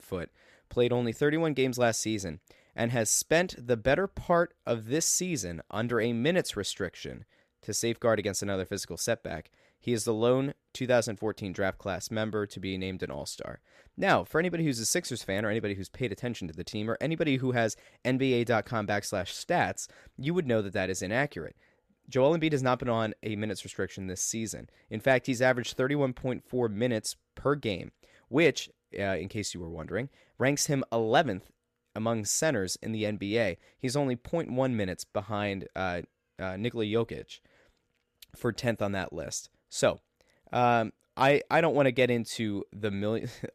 foot, played only 31 games last season, and has spent the better part of this season under a minutes restriction to safeguard against another physical setback, he is the lone. 2014 draft class member to be named an all star. Now, for anybody who's a Sixers fan or anybody who's paid attention to the team or anybody who has NBA.com backslash stats, you would know that that is inaccurate. Joel Embiid has not been on a minutes restriction this season. In fact, he's averaged 31.4 minutes per game, which, uh, in case you were wondering, ranks him 11th among centers in the NBA. He's only 0.1 minutes behind uh, uh, Nikola Jokic for 10th on that list. So, um I I don't want to get into the million